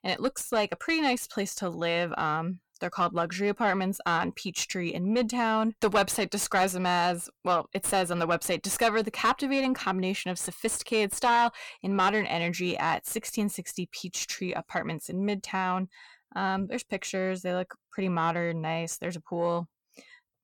and it looks like a pretty nice place to live um, they're called luxury apartments on Peachtree in Midtown. The website describes them as well, it says on the website, discover the captivating combination of sophisticated style and modern energy at 1660 Peachtree Apartments in Midtown. Um, there's pictures. They look pretty modern, nice. There's a pool.